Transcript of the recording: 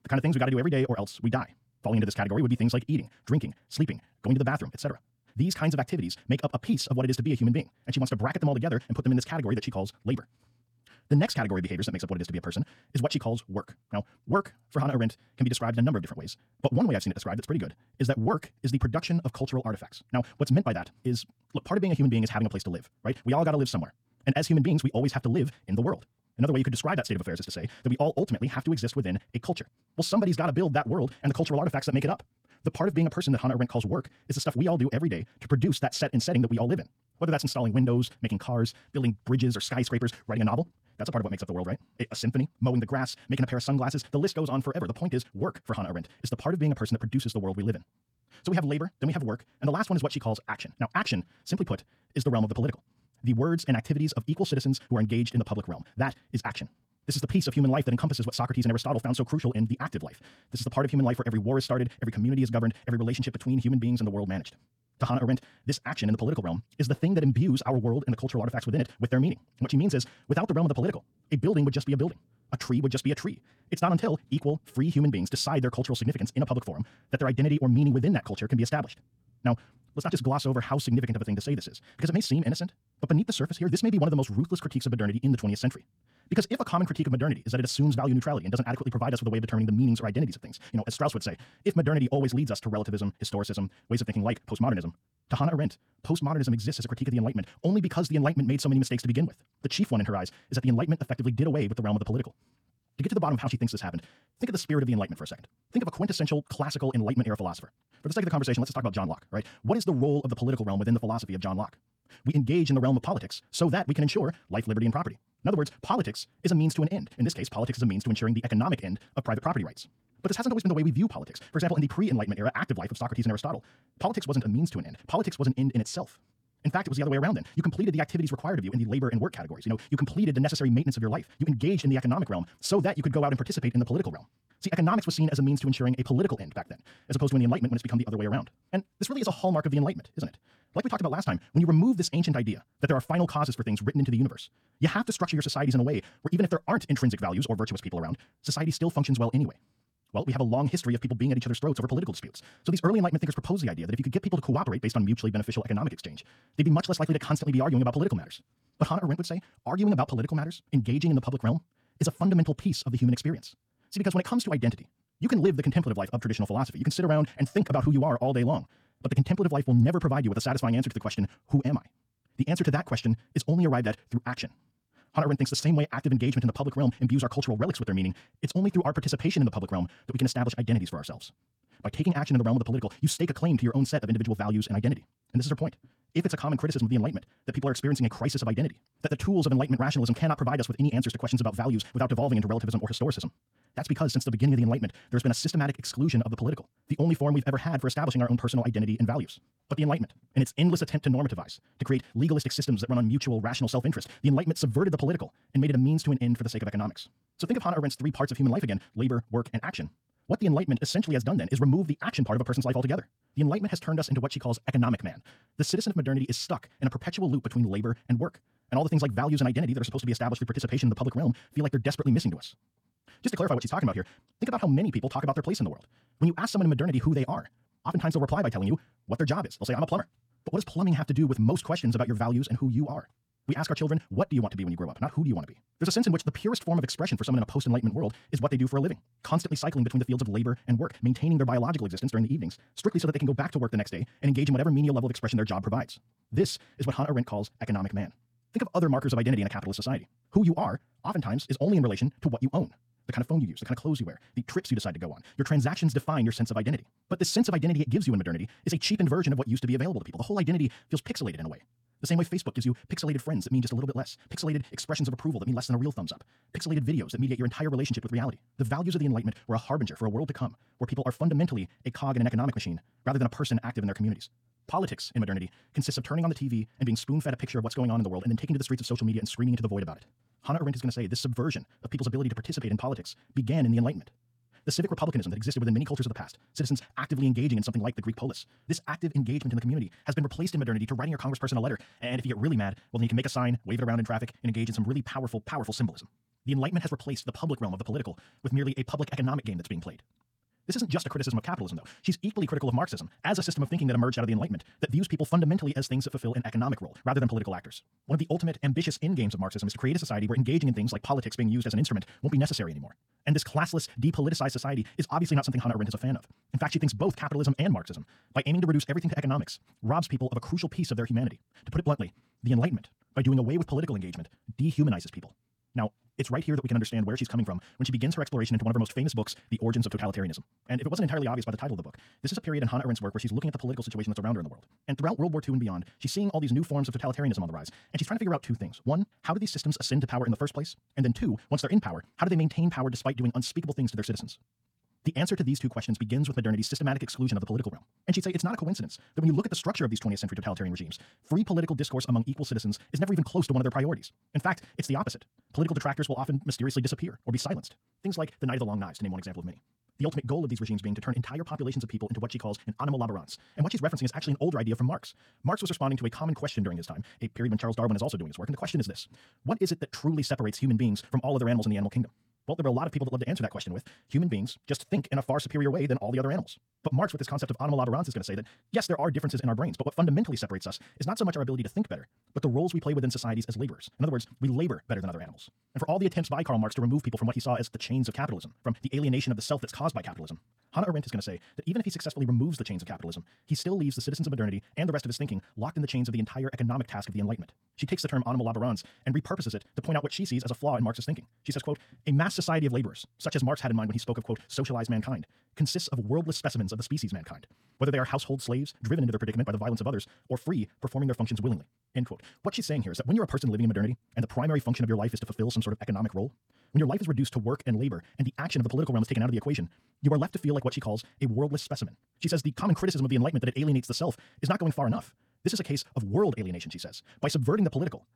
The kind of things we got to do every day or else we die. Falling into this category would be things like eating, drinking, sleeping, going to the bathroom, etc. These kinds of activities make up a piece of what it is to be a human being, and she wants to bracket them all together and put them in this category that she calls labor. The next category of behaviors that makes up what it is to be a person is what she calls work. Now, work for Hannah Arendt can be described in a number of different ways. But one way I've seen it described that's pretty good is that work is the production of cultural artifacts. Now, what's meant by that is look, part of being a human being is having a place to live, right? We all gotta live somewhere. And as human beings, we always have to live in the world. Another way you could describe that state of affairs is to say that we all ultimately have to exist within a culture. Well, somebody's got to build that world and the cultural artifacts that make it up. The part of being a person that Hannah Arendt calls work is the stuff we all do every day to produce that set and setting that we all live in. Whether that's installing windows, making cars, building bridges or skyscrapers, writing a novel, that's a part of what makes up the world, right? A symphony, mowing the grass, making a pair of sunglasses, the list goes on forever. The point is, work for Hannah Arendt is the part of being a person that produces the world we live in. So we have labor, then we have work, and the last one is what she calls action. Now, action, simply put, is the realm of the political the words and activities of equal citizens who are engaged in the public realm. That is action. This is the piece of human life that encompasses what Socrates and Aristotle found so crucial in the active life. This is the part of human life where every war is started, every community is governed, every relationship between human beings and the world managed. To Hannah Arendt, this action in the political realm is the thing that imbues our world and the cultural artifacts within it with their meaning. And what she means is without the realm of the political, a building would just be a building, a tree would just be a tree. It's not until equal, free human beings decide their cultural significance in a public forum that their identity or meaning within that culture can be established. Now, let's not just gloss over how significant of a thing to say this is, because it may seem innocent, but beneath the surface here, this may be one of the most ruthless critiques of modernity in the 20th century. Because if a common critique of modernity is that it assumes value neutrality and doesn't adequately provide us with a way of determining the meanings or identities of things, you know, as Strauss would say, if modernity always leads us to relativism, historicism, ways of thinking like postmodernism, to Hannah Arendt, postmodernism exists as a critique of the Enlightenment only because the Enlightenment made so many mistakes to begin with. The chief one, in her eyes, is that the Enlightenment effectively did away with the realm of the political. To get to the bottom of how she thinks this happened, think of the spirit of the Enlightenment for a second. Think of a quintessential classical Enlightenment era philosopher. For the sake of the conversation, let's just talk about John Locke, right? What is the role of the political realm within the philosophy of John Locke? We engage in the realm of politics so that we can ensure life, liberty, and property. In other words, politics is a means to an end. In this case, politics is a means to ensuring the economic end of private property rights. But this hasn't always been the way we view politics. For example, in the pre-Enlightenment era, active life of Socrates and Aristotle, politics wasn't a means to an end. Politics was an end in itself. In fact, it was the other way around then. You completed the activities required of you in the labor and work categories. You know, you completed the necessary maintenance of your life. You engaged in the economic realm so that you could go out and participate in the political realm. See, economics was seen as a means to ensuring a political end back then. As opposed to in the Enlightenment when it's become the other way around. And this really is a hallmark of the Enlightenment, isn't it? Like we talked about last time, when you remove this ancient idea that there are final causes for things written into the universe, you have to structure your societies in a way where even if there aren't intrinsic values or virtuous people around, society still functions well anyway. Well, we have a long history of people being at each other's throats over political disputes. So, these early Enlightenment thinkers proposed the idea that if you could get people to cooperate based on mutually beneficial economic exchange, they'd be much less likely to constantly be arguing about political matters. But Hannah Arendt would say arguing about political matters, engaging in the public realm, is a fundamental piece of the human experience. See, because when it comes to identity, you can live the contemplative life of traditional philosophy. You can sit around and think about who you are all day long. But the contemplative life will never provide you with a satisfying answer to the question, Who am I? The answer to that question is only arrived at through action. Hannah Arendt thinks the same way active engagement in the public realm imbues our cultural relics with their meaning, it's only through our participation in the public realm that we can establish identities for ourselves. By taking action in the realm of the political, you stake a claim to your own set of individual values and identity. And this is her point. If it's a common criticism of the Enlightenment that people are experiencing a crisis of identity, that the tools of Enlightenment rationalism cannot provide us with any answers to questions about values without devolving into relativism or historicism, that's because since the beginning of the Enlightenment, there has been a systematic exclusion of the political. The only form we've ever had for establishing our own personal identity and values. But the Enlightenment, in its endless attempt to normativize, to create legalistic systems that run on mutual, rational self interest, the Enlightenment subverted the political and made it a means to an end for the sake of economics. So think of Hannah Arendt's three parts of human life again labor, work, and action. What the Enlightenment essentially has done then is remove the action part of a person's life altogether. The Enlightenment has turned us into what she calls economic man. The citizen of modernity is stuck in a perpetual loop between labor and work. And all the things like values and identity that are supposed to be established through participation in the public realm feel like they're desperately missing to us. Just to clarify what she's talking about here, think about how many people talk about their place in the world. When you ask someone in modernity who they are, oftentimes they'll reply by telling you what their job is. They'll say, I'm a plumber but what does plumbing have to do with most questions about your values and who you are we ask our children what do you want to be when you grow up not who do you want to be there's a sense in which the purest form of expression for someone in a post enlightenment world is what they do for a living constantly cycling between the fields of labor and work maintaining their biological existence during the evenings strictly so that they can go back to work the next day and engage in whatever menial level of expression their job provides this. Is what Hannah Arendt calls economic man. Think of other markers of identity in a capitalist society. Who you are oftentimes is only in relation to what you own the kind of phone you use, the kind of clothes you wear, the trips you decide to go on. Your transactions define your sense of identity. But this sense of identity it gives you in modernity is a cheapened version of what used to be available to people. The whole identity feels pixelated in a way. The same way Facebook gives you pixelated friends that mean just a little bit less, pixelated expressions of approval that mean less than a real thumbs up, pixelated videos that mediate your entire relationship with reality. The values of the Enlightenment were a harbinger for a world to come where people are fundamentally a cog in an economic machine rather than a person active in their communities. Politics in modernity. Consists of turning on the TV and being spoon fed a picture of what's going on in the world and then taking to the streets of social media and screaming into the void about it. Hannah Arendt is going to say this subversion of people's ability to participate in politics began in the Enlightenment. The civic republicanism that existed within many cultures of the past, citizens actively engaging in something like the Greek polis, this active engagement in the community has been replaced in modernity to writing your congressperson a letter. And if you get really mad, well, then you can make a sign, wave it around in traffic, and engage in some really powerful, powerful symbolism. The Enlightenment has replaced the public realm of the political with merely a public economic game that's being played. This isn't just a criticism of capitalism, though. She's equally critical of Marxism as a system of thinking that emerged out of the Enlightenment that views people fundamentally as things that fulfill an economic role rather than political actors. One of the ultimate ambitious end games of Marxism is to create a society where engaging in things like politics being used as an instrument won't be necessary anymore. And this classless, depoliticized society is obviously not something Hannah Arendt is a fan of. In fact, she thinks both capitalism and Marxism, by aiming to reduce everything to economics, robs people of a crucial piece of their humanity. To put it bluntly, the Enlightenment, by doing away with political engagement, dehumanizes people. Now, it's right here that we can understand where she's coming from when she begins her exploration into one of her most famous books, The Origins of Totalitarianism. And if it wasn't entirely obvious by the title of the book, this is a period in Hannah Arendt's work where she's looking at the political situation that's around her in the world. And throughout World War II and beyond, she's seeing all these new forms of totalitarianism on the rise. And she's trying to figure out two things. One, how do these systems ascend to power in the first place? And then, two, once they're in power, how do they maintain power despite doing unspeakable things to their citizens? The answer to these two questions begins with modernity's systematic exclusion of the political realm. And she'd say it's not a coincidence that when you look at the structure of these 20th century totalitarian regimes, free political discourse among equal citizens is never even close to one of their priorities. In fact, it's the opposite. Political detractors will often mysteriously disappear or be silenced. Things like the Night of the Long Knives, to name one example of many. The ultimate goal of these regimes being to turn entire populations of people into what she calls an animal laborance. And what she's referencing is actually an older idea from Marx. Marx was responding to a common question during his time, a period when Charles Darwin is also doing his work. And the question is this: What is it that truly separates human beings from all other animals in the animal kingdom? Well, there were a lot of people that loved to answer that question with: Human beings just think in a far superior way than all the other animals. But Marx with this concept of animal laborans is going to say that yes there are differences in our brains but what fundamentally separates us is not so much our ability to think better but the roles we play within societies as laborers in other words we labor better than other animals and for all the attempts by Karl Marx to remove people from what he saw as the chains of capitalism from the alienation of the self that's caused by capitalism Hannah Arendt is going to say that even if he successfully removes the chains of capitalism he still leaves the citizens of modernity and the rest of his thinking locked in the chains of the entire economic task of the Enlightenment. She takes the term animal laborans and repurposes it to point out what she sees as a flaw in Marx's thinking. She says, quote, a mass society of laborers, such as Marx had in mind when he spoke of quote, socialized mankind, consists of worldless specimens of the species mankind. Whether they are household slaves, driven into their predicament by the violence of others, or free, performing their functions willingly. End quote "What she's saying here is that when you're a person living in modernity, and the primary function of your life is to fulfill some sort of economic role, when your life is reduced to work and labor, and the action of the political realm is taken out of the equation, you are left to feel like what she calls a worldless specimen." She says the common criticism of the Enlightenment that it alienates the self is not going far enough. This is a case of world alienation she says by subverting the political